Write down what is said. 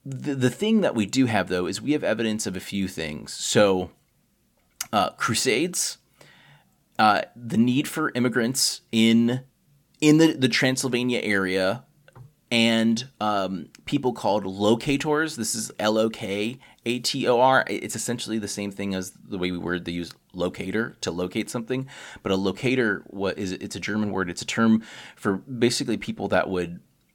the thing that we do have though is we have evidence of a few things so uh, crusades uh, the need for immigrants in in the, the Transylvania area and um, people called locators. This is L O K A T O R. It's essentially the same thing as the way we word they use locator to locate something, but a locator what is? It's a German word. It's a term for basically people that would